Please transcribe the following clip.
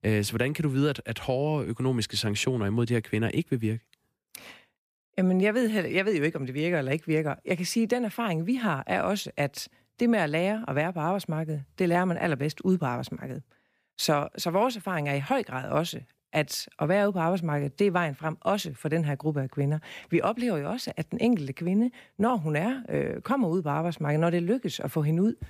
Så hvordan kan du vide, at hårde økonomiske sanktioner imod de her kvinder ikke vil virke? Jamen, jeg ved, heller, jeg ved jo ikke, om det virker eller ikke virker. Jeg kan sige, at den erfaring, vi har, er også, at det med at lære at være på arbejdsmarkedet, det lærer man allerbedst ude på arbejdsmarkedet. Så, så vores erfaring er i høj grad også, at at være ude på arbejdsmarkedet, det er vejen frem også for den her gruppe af kvinder. Vi oplever jo også, at den enkelte kvinde, når hun er, øh, kommer ud på arbejdsmarkedet, når det lykkes at få hende ud